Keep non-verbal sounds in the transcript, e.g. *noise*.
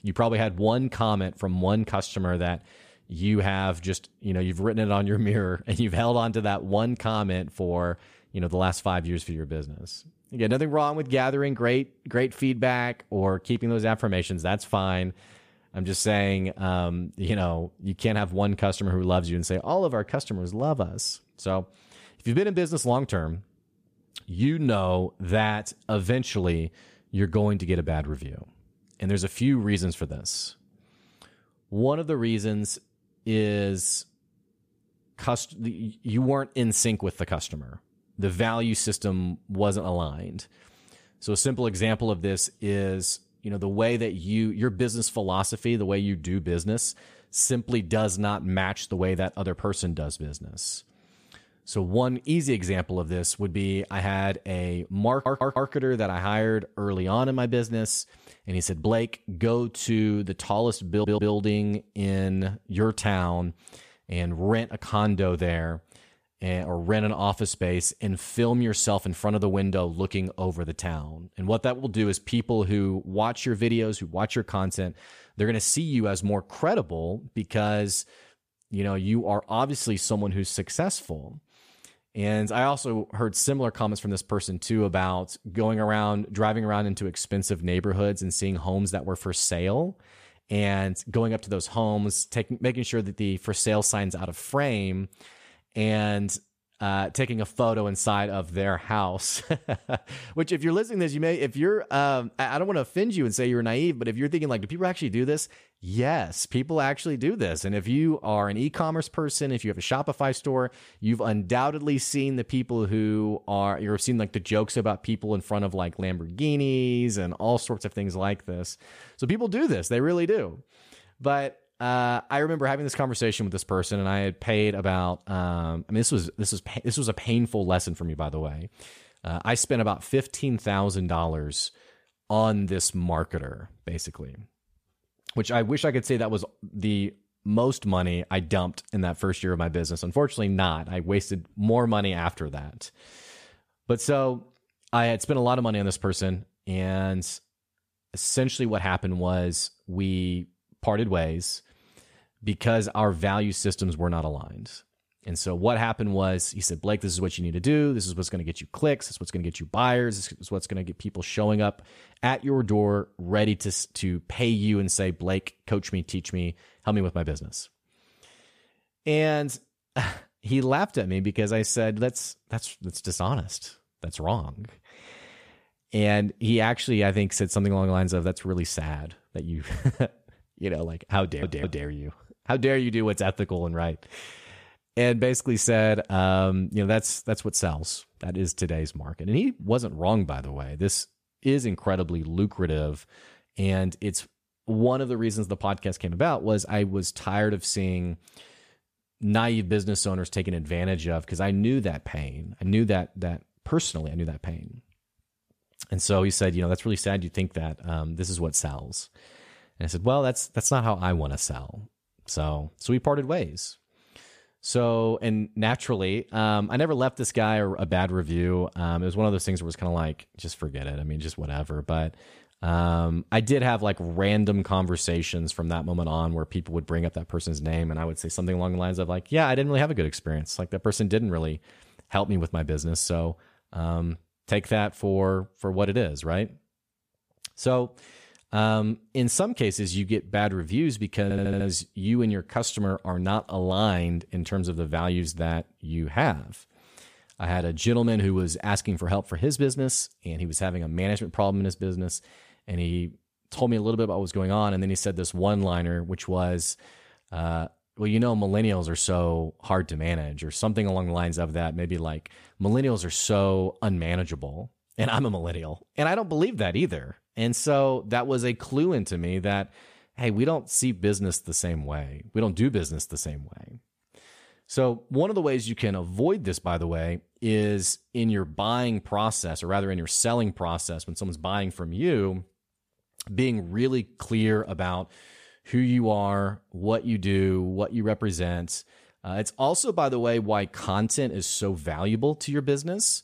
you probably had one comment from one customer that you have just you know you've written it on your mirror and you've held on to that one comment for you know the last five years for your business you get nothing wrong with gathering great, great feedback or keeping those affirmations. That's fine. I'm just saying, um, you know, you can't have one customer who loves you and say all of our customers love us. So if you've been in business long term, you know that eventually you're going to get a bad review. And there's a few reasons for this. One of the reasons is cust- you weren't in sync with the customer the value system wasn't aligned. So a simple example of this is, you know, the way that you your business philosophy, the way you do business simply does not match the way that other person does business. So one easy example of this would be I had a marketer that I hired early on in my business and he said, "Blake, go to the tallest building in your town and rent a condo there." or rent an office space and film yourself in front of the window looking over the town. And what that will do is people who watch your videos, who watch your content, they're going to see you as more credible because you know, you are obviously someone who's successful. And I also heard similar comments from this person too about going around, driving around into expensive neighborhoods and seeing homes that were for sale and going up to those homes, taking making sure that the for sale signs out of frame and uh, taking a photo inside of their house, *laughs* which if you're listening to this, you may if you're, um, I don't want to offend you and say you're naive, but if you're thinking like, do people actually do this? Yes, people actually do this. And if you are an e-commerce person, if you have a Shopify store, you've undoubtedly seen the people who are you are seen like the jokes about people in front of like Lamborghinis and all sorts of things like this. So people do this; they really do. But uh, i remember having this conversation with this person and i had paid about um, i mean this was this was this was a painful lesson for me by the way uh, i spent about $15000 on this marketer basically which i wish i could say that was the most money i dumped in that first year of my business unfortunately not i wasted more money after that but so i had spent a lot of money on this person and essentially what happened was we parted ways because our value systems were not aligned. And so what happened was he said, "Blake, this is what you need to do. This is what's going to get you clicks, this is what's going to get you buyers, this is what's going to get people showing up at your door ready to to pay you and say, "Blake, coach me, teach me, help me with my business." And he laughed at me because I said, "That's that's that's dishonest. That's wrong." And he actually I think said something along the lines of, "That's really sad that you *laughs* you know, like how dare you?" How dare you do what's ethical and right? And basically said, um, you know, that's, that's what sells. That is today's market. And he wasn't wrong, by the way. This is incredibly lucrative. And it's one of the reasons the podcast came about was I was tired of seeing naive business owners taken advantage of because I knew that pain. I knew that, that personally, I knew that pain. And so he said, you know, that's really sad. You think that um, this is what sells. And I said, well, that's, that's not how I want to sell. So, so we parted ways. So, and naturally, um I never left this guy a bad review. Um it was one of those things where it was kind of like just forget it. I mean, just whatever. But um I did have like random conversations from that moment on where people would bring up that person's name and I would say something along the lines of like, "Yeah, I didn't really have a good experience. Like that person didn't really help me with my business." So, um take that for for what it is, right? So, um, in some cases, you get bad reviews because you and your customer are not aligned in terms of the values that you have. I had a gentleman who was asking for help for his business and he was having a management problem in his business. And he told me a little bit about what was going on. And then he said this one liner, which was, uh, Well, you know, millennials are so hard to manage, or something along the lines of that, maybe like millennials are so unmanageable. And I'm a millennial. And I don't believe that either. And so that was a clue into me that, hey, we don't see business the same way. We don't do business the same way. So, one of the ways you can avoid this, by the way, is in your buying process, or rather in your selling process, when someone's buying from you, being really clear about who you are, what you do, what you represent. Uh, it's also, by the way, why content is so valuable to your business